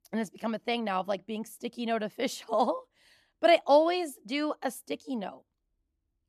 and it's become a thing now of like being sticky note official, but I always do a sticky